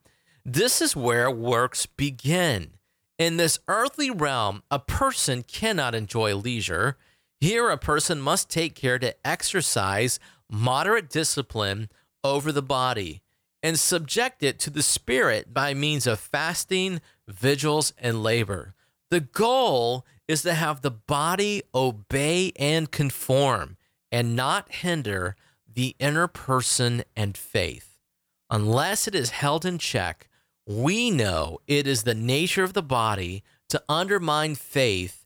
This is where works begin. In this earthly realm, a person cannot enjoy leisure. Here, a person must take care to exercise moderate discipline over the body and subject it to the spirit by means of fasting, vigils, and labor. The goal is to have the body obey and conform and not hinder. The inner person and faith, unless it is held in check, we know it is the nature of the body to undermine faith